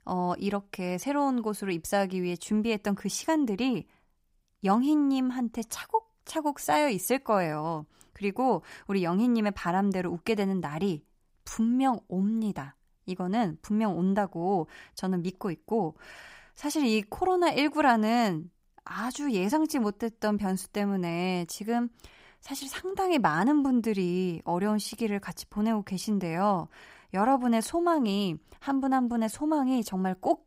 어, 이렇게 새로운 곳으로 입사하기 위해 준비했던 그 시간들이 영희님한테 차곡차곡... 차곡 쌓여 있을 거예요. 그리고 우리 영희 님의 바람대로 웃게 되는 날이 분명 옵니다. 이거는 분명 온다고 저는 믿고 있고 사실 이 코로나 19라는 아주 예상치 못했던 변수 때문에 지금 사실 상당히 많은 분들이 어려운 시기를 같이 보내고 계신데요. 여러분의 소망이 한분한 한 분의 소망이 정말 꼭